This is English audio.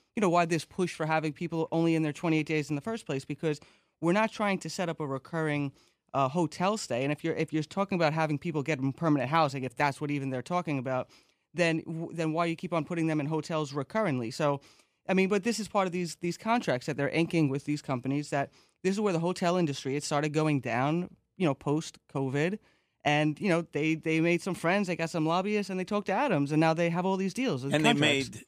you know why this push for having people only in their twenty eight days in the first place, because we're not trying to set up a recurring uh, hotel stay. And if you're if you're talking about having people get permanent housing, if that's what even they're talking about. Then, then why you keep on putting them in hotels recurrently? So, I mean, but this is part of these these contracts that they're inking with these companies. That this is where the hotel industry it started going down, you know, post COVID. And you know, they they made some friends, they got some lobbyists, and they talked to Adams, and now they have all these deals. And contracts. they made